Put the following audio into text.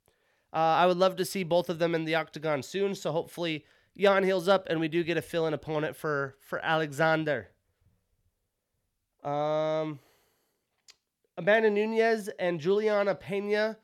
I would love to see both of them in the octagon soon. So hopefully, Jan heals up and we do get a fill in opponent for, for Alexander. Um, Amanda Nunez and Juliana Pena,